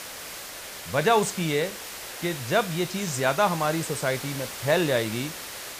وجہ اس کی یہ کہ جب یہ چیز زیادہ ہماری سوسائٹی میں پھیل جائے گی